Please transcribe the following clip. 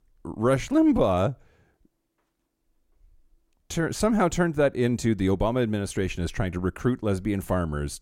Rush Limbaugh ter- somehow turned that into the Obama administration is trying to recruit lesbian farmers